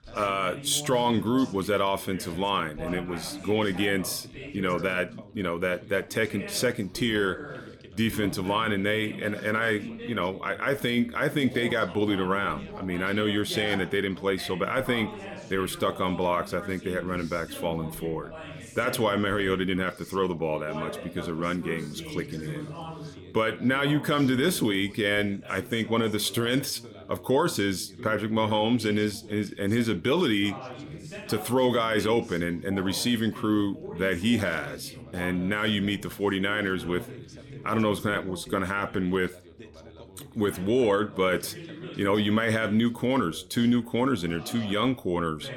uh, strong group was that offensive line, and it was going against you know that you know that that tech second tier defensive line, and they and and I you know I, I think I think they got bullied around. I mean, I know you're saying that they didn't play so bad. I think. They were stuck on blocks. I think they had running backs falling forward. That's why Mariota didn't have to throw the ball that much because a run game was clicking in. But now you come to this week, and I think one of the strengths, of course, is Patrick Mahomes and his, his and his ability to throw guys open and, and the receiving crew that he has. And now you meet the 49ers with I don't know what's going what's to happen with, with Ward, but you know, you might have new corners, two new corners in there, two young corners